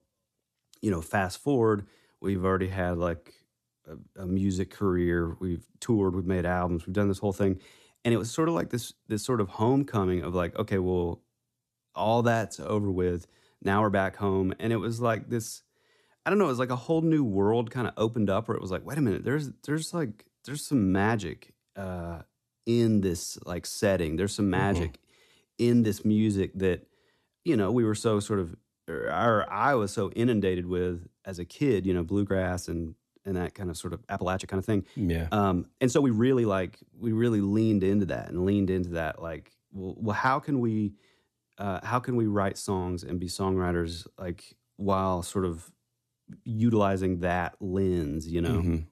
you know fast forward we've already had like a, a music career we've toured we've made albums we've done this whole thing and it was sort of like this this sort of homecoming of like okay well all that's over with now we're back home and it was like this i don't know it was like a whole new world kind of opened up where it was like wait a minute there's there's like there's some magic uh in this like setting there's some magic mm-hmm. in this music that you know we were so sort of or i was so inundated with as a kid you know bluegrass and and that kind of sort of appalachia kind of thing yeah um and so we really like we really leaned into that and leaned into that like well, well how can we uh, how can we write songs and be songwriters like while sort of utilizing that lens you know